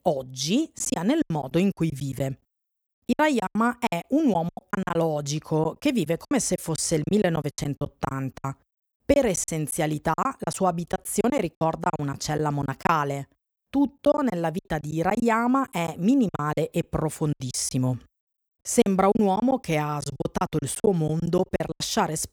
oggi sia nel modo in cui vive. Irayama è un uomo analogico che vive come se fosse il 1980. Per essenzialità la sua abitazione ricorda una cella monacale. Tutto nella vita di Hirayama è minimale e profondissimo. Sembra un uomo che ha svuotato il suo mondo per lasciare